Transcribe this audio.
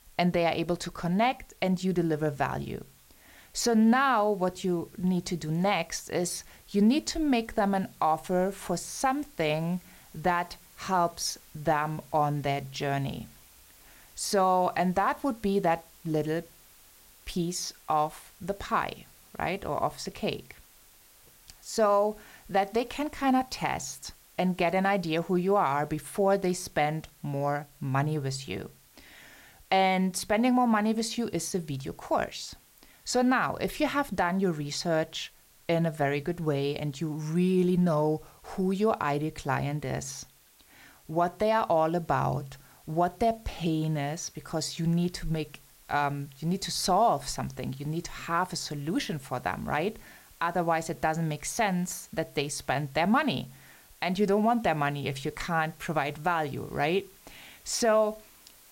and they are able to connect and you deliver value. So now what you need to do next is you need to make them an offer for something that helps them on their journey. So, and that would be that little piece of the pie, right? Or of the cake. So that they can kind of test. And get an idea who you are before they spend more money with you. And spending more money with you is the video course. So now, if you have done your research in a very good way and you really know who your ideal client is, what they are all about, what their pain is, because you need to make, um, you need to solve something. You need to have a solution for them, right? Otherwise, it doesn't make sense that they spend their money. And you don't want their money if you can't provide value, right? So